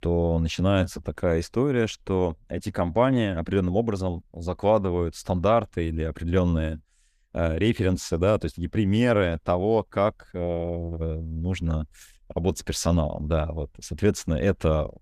начинается такая история, что эти компании определенным образом закладывают стандарты или определенные референсы, да, то есть, такие примеры того, как нужно работать с персоналом, да, вот, соответственно, это